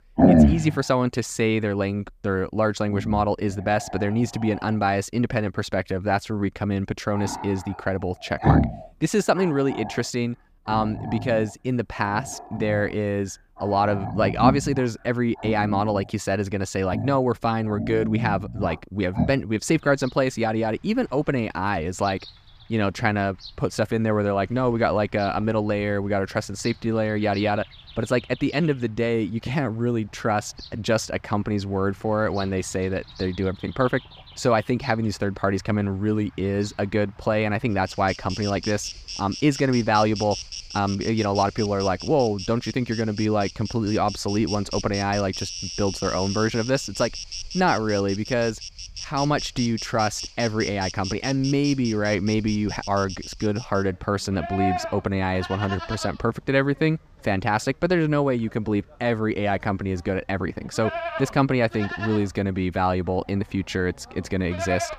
it's easy for someone to say their, lang- their large language model is the best but there needs to be an unbiased independent perspective that's where we come in patronus is the credible checkmark this is something really interesting um, because in the past there is a lot of like obviously there's every ai model like you said is going to say like no we're fine we're good we have like we have been we have safeguards in place yada yada even OpenAI is like you know, trying to put stuff in there where they're like, no, we got like a, a middle layer, we got a trust and safety layer, yada, yada. But it's like at the end of the day, you can't really trust just a company's word for it when they say that they do everything perfect. So I think having these third parties come in really is a good play. And I think that's why a company like this um, is going to be valuable. Um, you know, a lot of people are like, whoa, don't you think you're going to be like completely obsolete once OpenAI like just builds their own version of this? It's like, not really, because. How much do you trust every AI company? And maybe, right? Maybe you are a good-hearted person that believes OpenAI is 100% perfect at everything, fantastic. But there's no way you can believe every AI company is good at everything. So this company, I think, really is going to be valuable in the future. It's it's going to exist